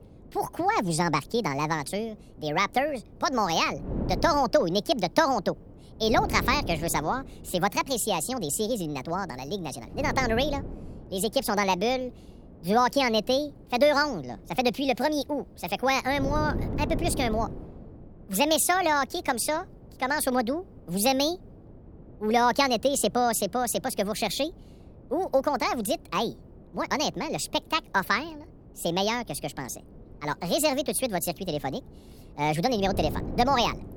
Pourquoi vous embarquez dans l'aventure des Raptors, pas de Montréal, de Toronto, une équipe de Toronto? Et l'autre affaire que je veux savoir, c'est votre appréciation des séries éliminatoires dans la Ligue nationale. Vous venez d'entendre, les équipes sont dans la bulle du hockey en été, fait deux rondes, là. ça fait depuis le 1er août, ça fait quoi un mois, un peu plus qu'un mois? Vous aimez ça, le hockey, comme ça? commence au mois d'août, vous aimez, ou le hockey en été, c'est pas, c'est pas, c'est pas ce que vous recherchez, ou au contraire, vous dites, « Hey, moi, honnêtement, le spectacle offert, là, c'est meilleur que ce que je pensais. » Alors, réservez tout de suite votre circuit téléphonique. Euh, je vous donne les numéros de téléphone. De Montréal, 514-790-9850, 514-790-9850,